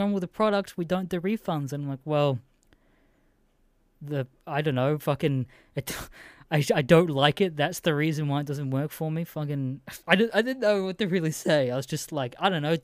with the product, we don't do refunds. And I'm like, well... The I don't know fucking it, I I don't like it. That's the reason why it doesn't work for me. Fucking I, did, I didn't know what to really say. I was just like I don't know. It